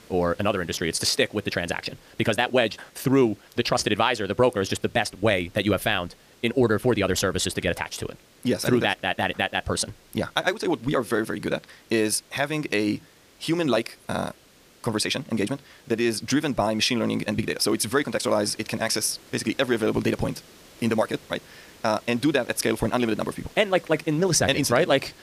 or another industry. It's to stick with the transaction. Because that wedge through the trusted advisor, the broker, is just the best way that you have found in order for the other services to get attached to it. Yes. Through I that that's... that that that that person. Yeah. I, I would say what we are very, very good at is having a human-like uh Conversation engagement that is driven by machine learning and big data. So it's very contextualized. It can access basically every available data point in the market, right? Uh, and do that at scale for an unlimited number of people. And like like in milliseconds, and right? Like